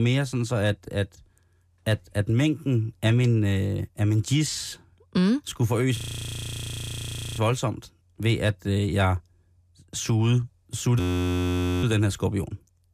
mere sådan så at, at, at, at, mængden af min, øh, af min gis mm. skulle forøges voldsomt ved, at øh, jeg suge, den her skorpion.